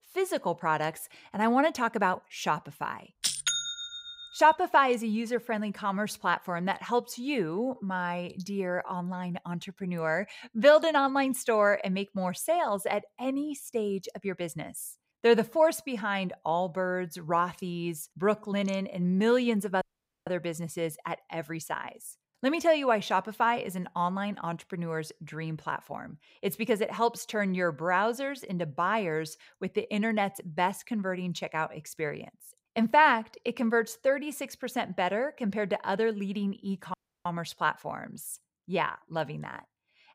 physical products, and I want to talk about Shopify. Shopify is a user-friendly commerce platform that helps you, my dear online entrepreneur, build an online store and make more sales at any stage of your business. They're the force behind Allbirds, Rothys, Brooklinen and millions of other businesses at every size. Let me tell you why Shopify is an online entrepreneur's dream platform. It's because it helps turn your browsers into buyers with the internet's best converting checkout experience. In fact, it converts 36% better compared to other leading e commerce platforms. Yeah, loving that.